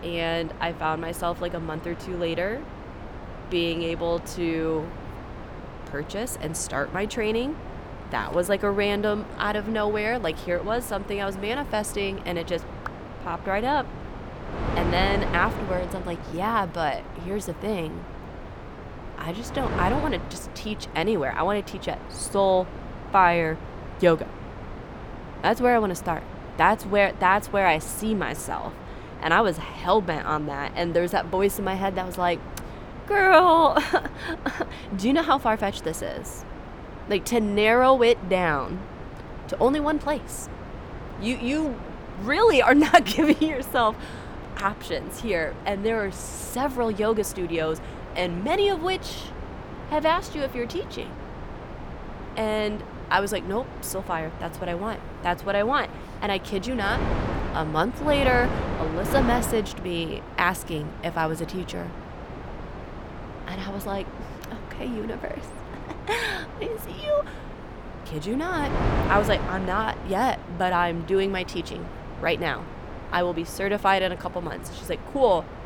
And I found myself like a month or two later being able to purchase and start my training that was like a random out of nowhere like here it was something i was manifesting and it just popped right up and then afterwards i'm like yeah but here's the thing i just don't i don't want to just teach anywhere i want to teach at soul fire yoga that's where i want to start that's where that's where i see myself and i was hell-bent on that and there's that voice in my head that was like Girl, do you know how far fetched this is? Like to narrow it down to only one place. You, you really are not giving yourself options here. And there are several yoga studios, and many of which have asked you if you're teaching. And I was like, nope, still fire. That's what I want. That's what I want. And I kid you not, a month later, Alyssa messaged me asking if I was a teacher. And I was like, okay, universe, I see you. Kid you not. I was like, I'm not yet, but I'm doing my teaching right now. I will be certified in a couple months. She's like, cool,